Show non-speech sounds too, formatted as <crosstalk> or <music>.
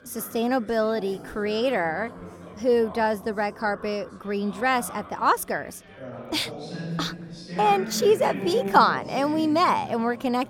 sustainability creator who does the red carpet green dress at the oscars <laughs> And she's at Vcon, and we met, and we're